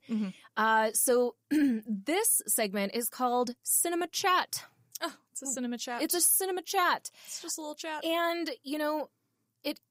uh, so this segment is called cinema chat oh it's a oh. cinema chat it's a cinema chat it's just a little chat and you know